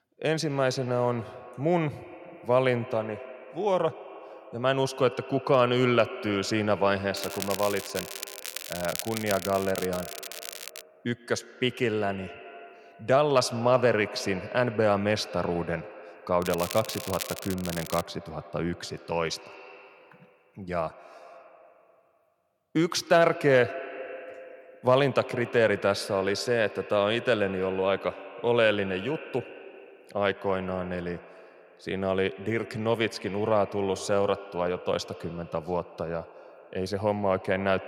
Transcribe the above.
ensimmäisenä on mun valintani vuoro. Ja mä en usko, että kukaan yllättyy siinä vaiheessa, kun mä valitsen kunniagallerian ykköspikilläni Dallas Mavericksin NBA-mestaruuden kaudella 2010-2011. Ja yksi tärkeä valintakriteeri tässä oli se, että tämä on itselleni ollut aika oleellinen juttu aikoinaan, eli siinä oli Dirk Novitskin uraa tullut seurattua jo toistakymmentä vuotta, ja ei se homma oikein